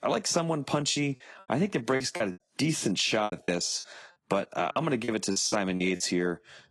I like someone punchy. I think the brakes got a decent shot at this, but uh, I'm going to give it to Simon Yates here.